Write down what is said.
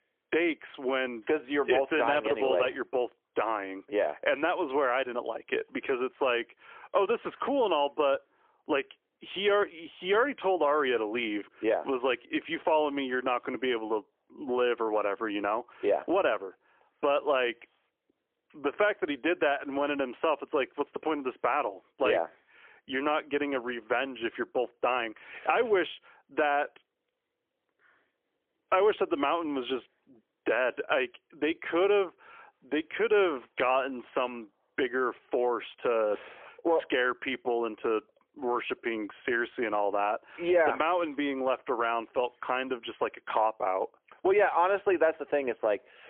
when because you're both it's dying inevitable anyway. that you're both dying. Yeah, and that was where I didn't like it because it's like, oh, this is cool and all, but like he ar- he already told Arya to leave. Yeah, it was like if you follow me, you're not going to be able to live or whatever, you know. Yeah, whatever, but like the fact that he did that and went in himself it's like what's the point of this battle like yeah. you're not getting a revenge if you're both dying i wish that i wish that the mountain was just dead like they could have they could have gotten some bigger force to well, scare people into worshipping circe and all that yeah the mountain being left around felt kind of just like a cop out well, yeah. Honestly, that's the thing. It's like